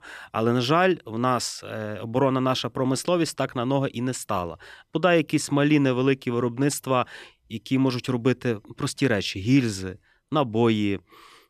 але на жаль, в нас оборона наша промисловість так на ноги і не стала. Буда, якісь малі невеликі виробництва. Які можуть робити прості речі: гільзи, набої,